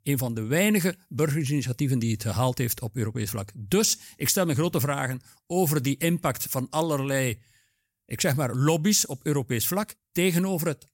Een van de weinige burgerinitiatieven die het gehaald heeft op Europees vlak. Dus ik stel me grote vragen over die impact van allerlei, ik zeg maar, lobby's op Europees vlak. tegenover het